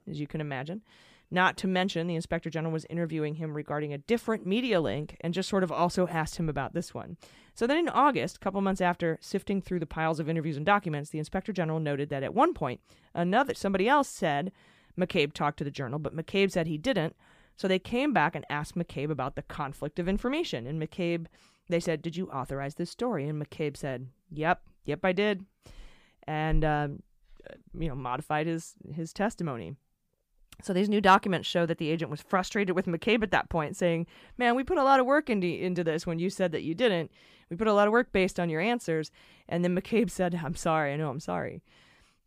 as you can imagine. Not to mention, the inspector general was interviewing him regarding a different media link, and just sort of also asked him about this one. So then, in August, a couple months after sifting through the piles of interviews and documents, the inspector general noted that at one point, another somebody else said McCabe talked to the journal, but McCabe said he didn't. So they came back and asked McCabe about the conflict of information. And McCabe, they said, "Did you authorize this story?" And McCabe said, "Yep, yep, I did," and uh, you know, modified his, his testimony so these new documents show that the agent was frustrated with mccabe at that point saying man we put a lot of work into, into this when you said that you didn't we put a lot of work based on your answers and then mccabe said i'm sorry i know i'm sorry